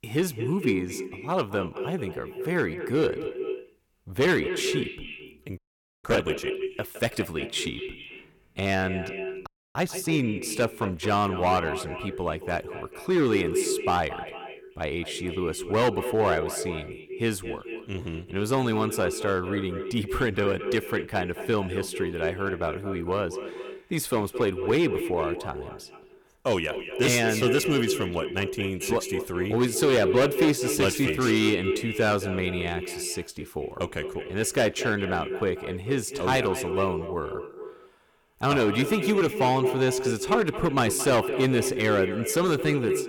His movies, a lot of them I think are very good, very cheap, incredibly cheap, effectively cheap. And I've seen stuff from John Waters and people like that who were clearly inspired by H.G. Lewis well before I was seeing his work. Mm-hmm. And it was only once I started reading deeper into a different kind of film history that I heard about who he was. These films played way before our times. Oh, yeah. This, and so this movie's from what 1963 well, we, so yeah blood feast is 63 feast. and 2000 maniacs is 64 okay cool and this guy churned him out quick and his titles oh, yeah. alone were i don't um, know do you think you would have fallen for this because it's hard to put myself in this era and some of the things that's